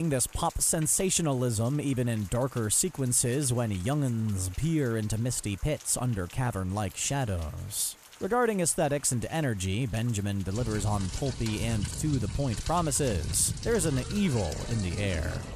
this pop sensationalism. Even in darker sequences, when younguns peer into misty pits under cavern-like shadows, regarding aesthetics and energy, Benjamin delivers on pulpy and to-the-point promises. There's an evil in the air,